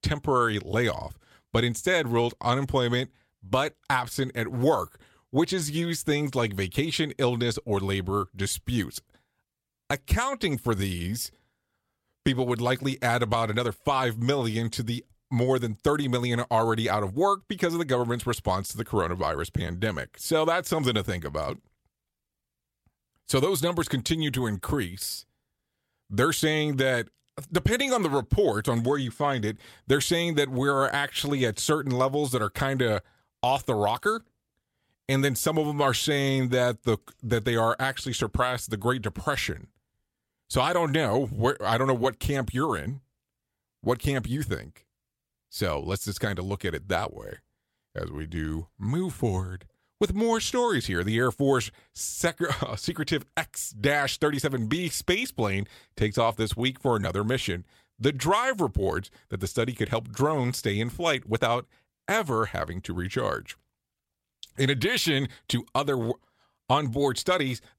temporary layoff, but instead ruled unemployment but absent at work, which is used things like vacation, illness, or labor disputes. Accounting for these, people would likely add about another 5 million to the more than 30 million already out of work because of the government's response to the coronavirus pandemic. So that's something to think about. So those numbers continue to increase. They're saying that depending on the report on where you find it, they're saying that we're actually at certain levels that are kind of off the rocker. And then some of them are saying that the that they are actually surpassed the Great Depression. So I don't know where I don't know what camp you're in. What camp you think. So let's just kind of look at it that way as we do move forward. With more stories here, the Air Force sec- secretive X 37B space plane takes off this week for another mission. The drive reports that the study could help drones stay in flight without ever having to recharge. In addition to other onboard studies,